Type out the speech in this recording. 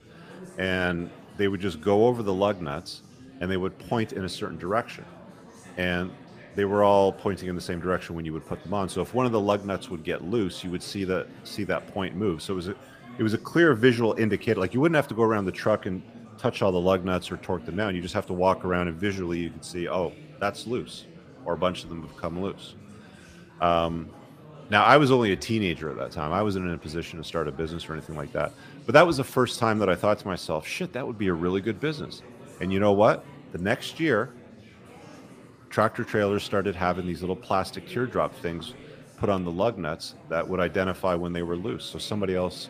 And they would just go over the lug nuts and they would point in a certain direction. And they were all pointing in the same direction when you would put them on. So if one of the lug nuts would get loose, you would see that see that point move. So it was a it was a clear visual indicator. Like you wouldn't have to go around the truck and touch all the lug nuts or torque them down. You just have to walk around and visually you could see, oh, that's loose, or a bunch of them have come loose. Um, now I was only a teenager at that time. I wasn't in a position to start a business or anything like that. But that was the first time that I thought to myself, shit, that would be a really good business. And you know what? The next year tractor trailers started having these little plastic teardrop things put on the lug nuts that would identify when they were loose so somebody else